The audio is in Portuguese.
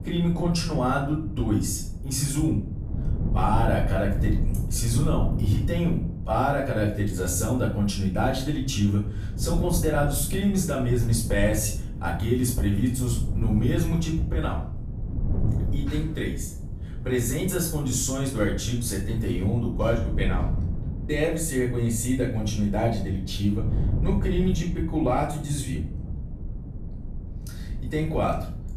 Crime continuado 2, inciso 1. Para a caracteri, inciso não, item 1, para a caracterização da continuidade delitiva, são considerados crimes da mesma espécie, aqueles previstos no mesmo tipo penal. Item 3. Presentes as condições do artigo 71 do Código Penal, deve ser reconhecida a continuidade delitiva no crime de peculato e desvio. Item 4.